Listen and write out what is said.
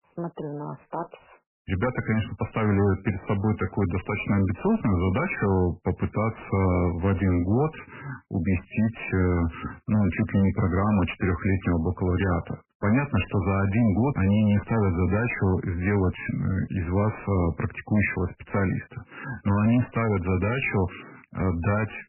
смотрю на статус. Ребята, конечно, поставили перед собой такую достаточно амбициозную задачу попытаться в один год уместить ну, чуть ли не программу четырехлетнего бакалавриата. Понятно, что за один год они не ставят задачу сделать из вас практикующего специалиста, но они ставят задачу